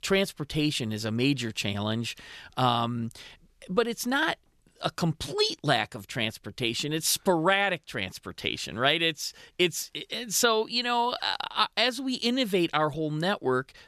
transportation is a major challenge um, but it's not a complete lack of transportation it's sporadic transportation right it's, it's it's so you know as we innovate our whole network